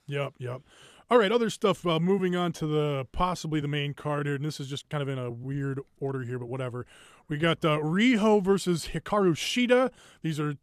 Yep. Yep. All right. Other stuff. Uh, moving on to the possibly the main card here, and this is just kind of in a weird order here, but whatever. We got uh, Riho versus Hikaru Shida. These are